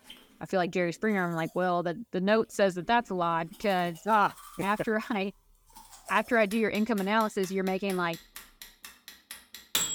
I feel like Jerry Springer. I'm like, well, the, the note says that that's a lot because ah, after I, after I do your income analysis, you're making like